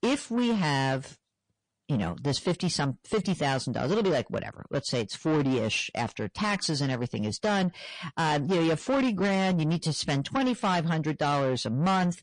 if we have, you know, this fifty some fifty thousand dollars, it'll be like whatever. Let's say it's forty ish after taxes and everything is done. Uh, You know, you have forty grand. You need to spend twenty five hundred dollars a month.